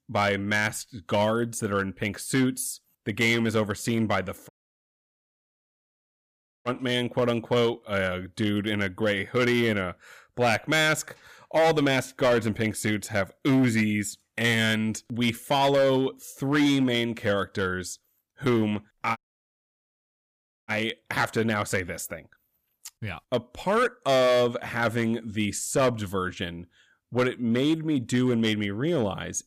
by masked guards that are in pink suits. The game is overseen by the front man, quote unquote, a dude in a gray hoodie and a black mask. All the masked guards in pink suits have Uzis, and we follow three main characters whom I have to now say this thing. Yeah. A part of having the subbed version. What it made me do and made me realize